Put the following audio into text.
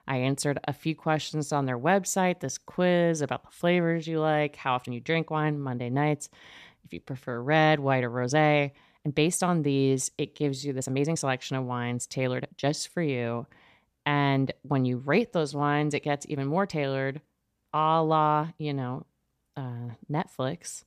I answered a few questions on their website, this quiz about the flavors you like, how often you drink wine, Monday nights, if you prefer red, white, or rose. And based on these, it gives you this amazing selection of wines tailored just for you. And when you rate those wines, it gets even more tailored, a la, you know, uh, Netflix.